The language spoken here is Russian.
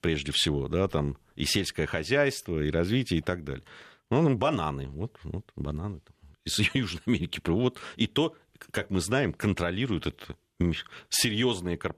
прежде всего. Да, там, и сельское хозяйство, и развитие, и так далее. Но, там, бананы, вот-вот, бананы там, из Южной Америки. Вот, и то, как мы знаем, контролируют это серьезные